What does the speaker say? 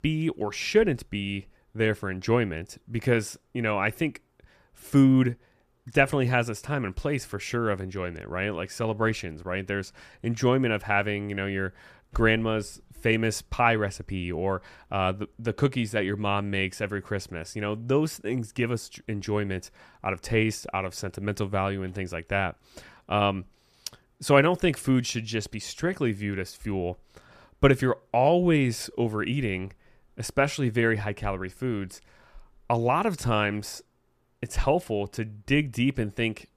be or shouldn't be there for enjoyment because, you know, I think food. Definitely has this time and place for sure of enjoyment, right? Like celebrations, right? There's enjoyment of having, you know, your grandma's famous pie recipe or uh, the, the cookies that your mom makes every Christmas. You know, those things give us enjoyment out of taste, out of sentimental value, and things like that. Um, so I don't think food should just be strictly viewed as fuel, but if you're always overeating, especially very high calorie foods, a lot of times, it's helpful to dig deep and think,